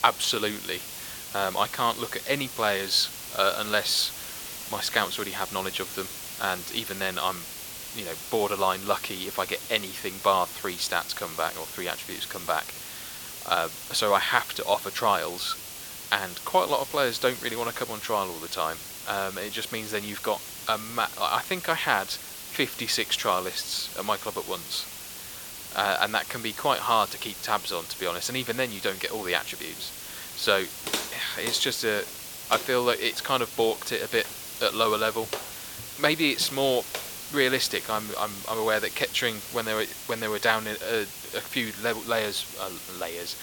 Absolutely, um, I can't look at any players uh, unless my scouts already have knowledge of them, and even then, I'm you know borderline lucky if I get anything bar three stats come back or three attributes come back. Uh, so I have to offer trials. And quite a lot of players don't really want to come on trial all the time. Um, it just means then you've got... A ma- I think I had 56 trialists at my club at once. Uh, and that can be quite hard to keep tabs on, to be honest. And even then you don't get all the attributes. So it's just a... I feel like it's kind of balked it a bit at lower level. Maybe it's more... Realistic, I'm, I'm, I'm. aware that capturing when they were when they were down a, a few level, layers, uh, layers,